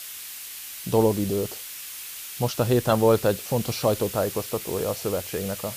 dologidőt. Most a héten volt egy fontos sajtótájékoztatója a szövetségnek a